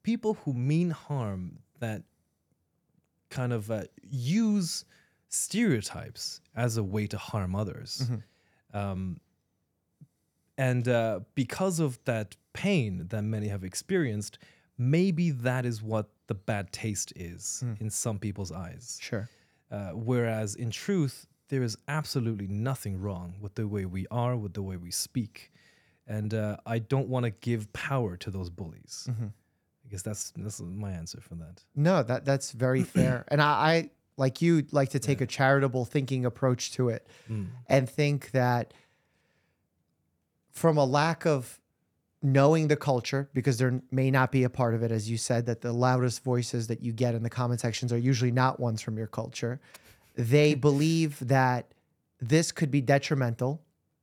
people who mean harm that kind of uh, use stereotypes as a way to harm others. Mm-hmm. Um, and uh, because of that pain that many have experienced, maybe that is what the bad taste is mm. in some people's eyes. Sure. Uh, whereas in truth, there is absolutely nothing wrong with the way we are, with the way we speak. And uh, I don't want to give power to those bullies. I mm-hmm. guess that's, that's my answer for that. No, that that's very fair. and I, I, like you, like to take yeah. a charitable thinking approach to it mm. and think that from a lack of knowing the culture because there may not be a part of it as you said that the loudest voices that you get in the comment sections are usually not ones from your culture they believe that this could be detrimental